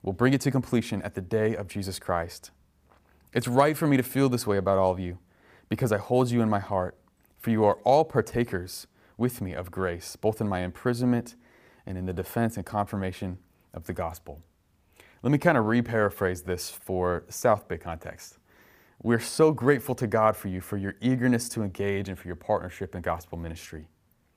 Will bring it to completion at the day of Jesus Christ. It's right for me to feel this way about all of you because I hold you in my heart, for you are all partakers with me of grace, both in my imprisonment and in the defense and confirmation of the gospel. Let me kind of re paraphrase this for South Bay context. We're so grateful to God for you, for your eagerness to engage and for your partnership in gospel ministry.